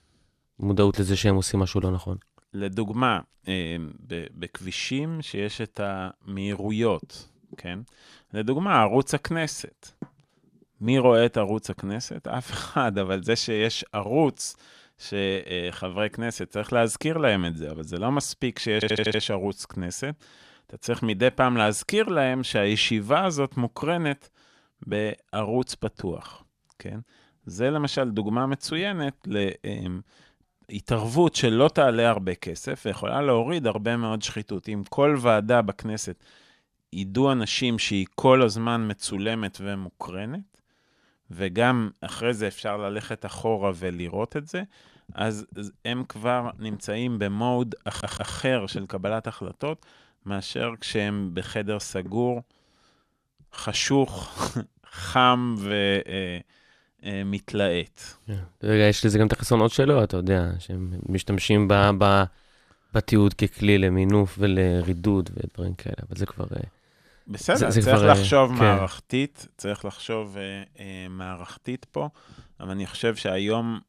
מודעות לזה שהם עושים משהו לא נכון. לדוגמה, ב- בכבישים שיש את המהירויות, כן? לדוגמה, ערוץ הכנסת. מי רואה את ערוץ הכנסת? אף אחד, אבל זה שיש ערוץ שחברי כנסת, צריך להזכיר להם את זה, אבל זה לא מספיק שיש ערוץ כנסת, אתה צריך מדי פעם להזכיר להם שהישיבה הזאת מוקרנת בערוץ פתוח, כן? זה למשל דוגמה מצוינת ל... התערבות שלא תעלה הרבה כסף ויכולה להוריד הרבה מאוד שחיתות. אם כל ועדה בכנסת ידעו אנשים שהיא כל הזמן מצולמת ומוקרנת, וגם אחרי זה אפשר ללכת אחורה ולראות את זה, אז הם כבר נמצאים במוד אחר של קבלת החלטות, מאשר כשהם בחדר סגור, חשוך, חם ו... מתלהט. Yeah, רגע, יש לזה גם את החסרונות שלו, אתה יודע, שהם משתמשים בתיעוד ב- ככלי למינוף ולרידוד ודברים כאלה, אבל זה כבר... בסדר, זה, זה זה צריך, כבר, לחשוב uh, מערכתית, כן. צריך לחשוב מערכתית, צריך לחשוב מערכתית פה, אבל אני חושב שהיום